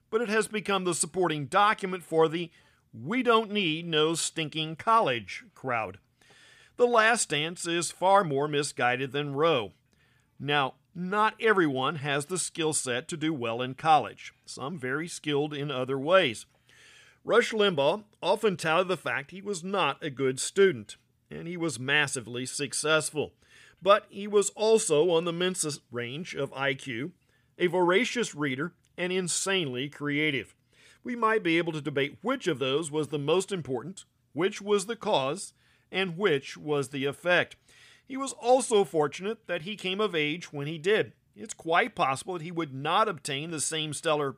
but it has become the supporting document for the we don't need no stinking college crowd. The last dance is far more misguided than Roe. Now, not everyone has the skill set to do well in college. Some very skilled in other ways. Rush Limbaugh often touted the fact he was not a good student, and he was massively successful. But he was also on the Mensa range of IQ, a voracious reader, and insanely creative. We might be able to debate which of those was the most important, which was the cause, and which was the effect. He was also fortunate that he came of age when he did. It's quite possible that he would not obtain the same stellar